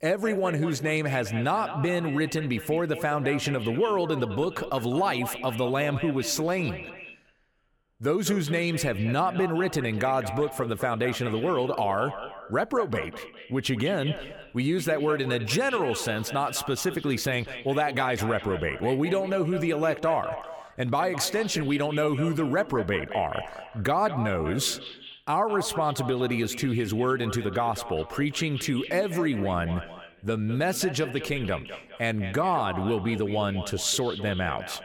everyone whose name has not been written before the foundation of the world in the book of life of the lamb who was slain. Those whose names have not been written in God's book from the foundation of the world are reprobate, which again, we use that word in a general sense, not specifically saying, well, that guy's reprobate. Well, we don't know who the elect are. And by extension, we don't know who the reprobate are. God knows our responsibility is to his word and to the gospel, preaching to everyone the message of the kingdom. And God will be the one to sort them out.